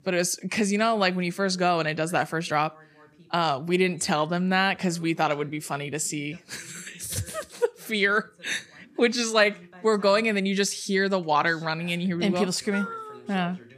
But it was because you know, like when you first go and it does that first drop, uh, we didn't tell them that because we thought it would be funny to see the fear, which is like we're going, and then you just hear the water running in here, and, you hear and you go, people screaming. Fum. Yeah.